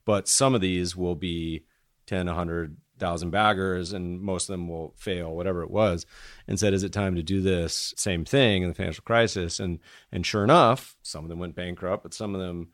but some of these will be 10, 100. Thousand baggers and most of them will fail. Whatever it was, and said, "Is it time to do this same thing?" In the financial crisis, and and sure enough, some of them went bankrupt, but some of them,